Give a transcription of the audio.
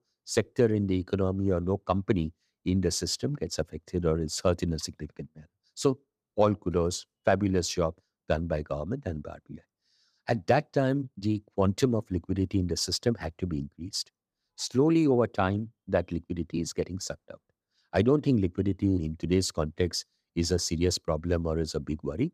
sector in the economy or no company in the system gets affected or is hurt in a significant manner. So, all coolers fabulous job done by government and RBI at that time the quantum of liquidity in the system had to be increased slowly over time that liquidity is getting sucked up i don't think liquidity in today's context is a serious problem or is a big worry